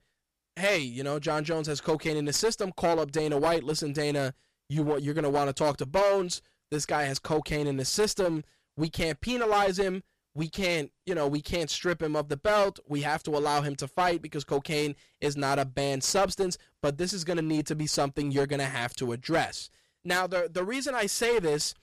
hey you know john jones has cocaine in his system call up dana white listen dana you want you're gonna want to talk to bones this guy has cocaine in the system we can't penalize him, we can't you know we can't strip him of the belt. We have to allow him to fight because cocaine is not a banned substance, but this is going to need to be something you're going to have to address now the the reason I say this